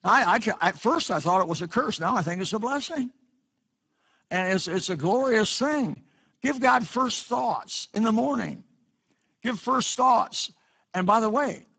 Now, I, I, at first, I thought it was a curse. Now I think it's a blessing. And it's, it's a glorious thing. Give God first thoughts in the morning. Give first thoughts. and by the way,